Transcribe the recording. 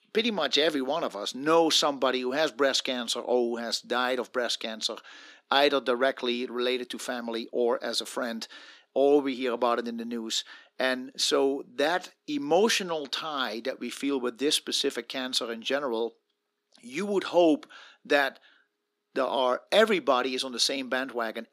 pretty much every one of us know somebody who has breast cancer or who has died of breast cancer either directly related to family or as a friend or we hear about it in the news and so that emotional tie that we feel with this specific cancer in general you would hope that there are everybody is on the same bandwagon